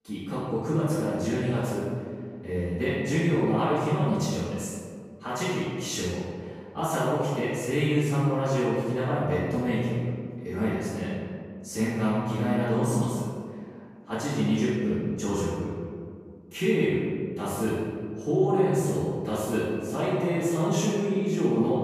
期、9月から12月、えー、で授業がある日の日常です。8時起床朝起きて声優さんのラジオを聴きながらベッドメイキング偉いですね洗顔着替えなどを済ます8時20分朝食ケール足すほうれん草足す最低3種類以上の